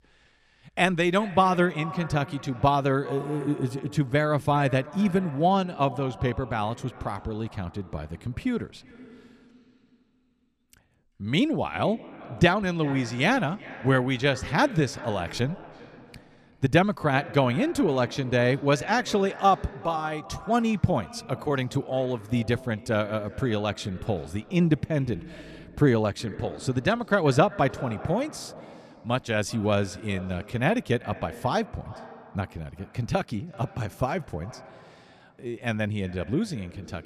And they don't bother in Kentucky to bother uh, to verify that even one of those paper ballots was properly counted by the computers. Meanwhile, down in Louisiana, where we just had this election, the Democrat going into Election Day was actually up by 20 points, according to all of the different uh, uh, pre election polls, the independent pre election polls. So the Democrat was up by 20 points much as he was in uh, Connecticut up by 5 points not Connecticut Kentucky up by 5 points and then he ended up losing in